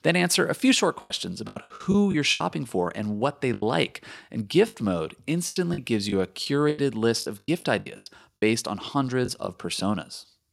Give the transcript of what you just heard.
Then answer a few short questions about who you're shopping for and what they like. And gift mode instantly gives you a curated list of gift ideas based on hundreds of personas.